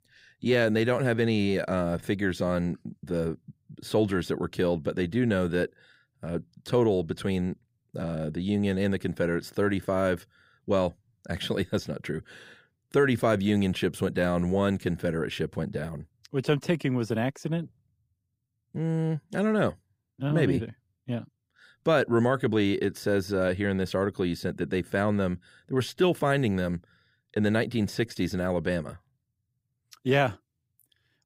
yeah. And they don't have any uh, figures on the soldiers that were killed, but they do know that uh, total between uh, the Union and the Confederates, 35. Well, actually, that's not true. Thirty-five Union ships went down. One Confederate ship went down. Which I'm taking was an accident. Mm, I don't know. I don't Maybe. Either. Yeah. But remarkably, it says uh, here in this article you sent that they found them. They were still finding them in the 1960s in Alabama. Yeah.